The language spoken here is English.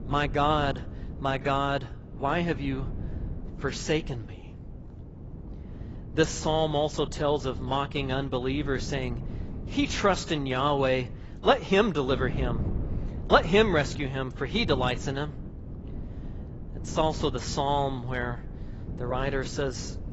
"My God, my God, why have you forsaken me?" This psalm also tells of mocking unbelievers saying, "He trusts in Yahweh. Let him deliver him. Let him rescue him, for he delights in him." It's also the psalm where the writer says,